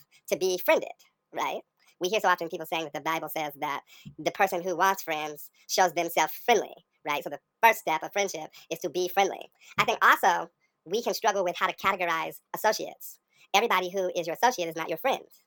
to be friended right we hear so often people saying that the bible says that the person who wants friends Shows themselves friendly, right? So the first step of friendship is to be friendly. I think also we can struggle with how to categorize associates. Everybody who is your associate is not your friend.